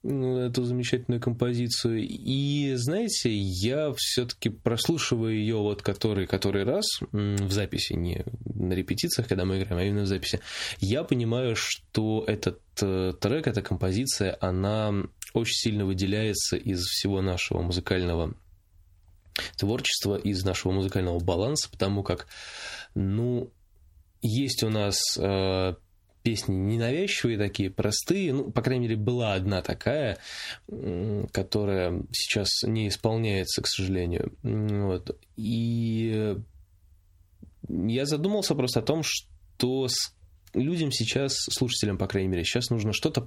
эту замечательную композицию. И знаете, я все-таки прослушиваю ее вот который- который раз, в записи, не на репетициях, когда мы играем, а именно в записи. Я понимаю, что этот трек, эта композиция, она очень сильно выделяется из всего нашего музыкального творчества, из нашего музыкального баланса, потому как, ну, есть у нас э, песни ненавязчивые, такие простые, ну, по крайней мере, была одна такая, которая сейчас не исполняется, к сожалению. Вот. И я задумался просто о том, что с людям сейчас, слушателям, по крайней мере, сейчас нужно что-то